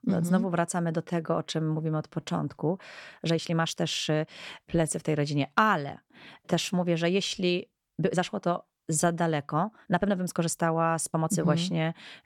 mm-hmm. Znowu wracamy do tego, o czym mówimy od początku, że jeśli masz też plecy w tej rodzinie, ale też mówię, że jeśli by zaszło to za daleko, na pewno bym skorzystała z pomocy mm-hmm. właśnie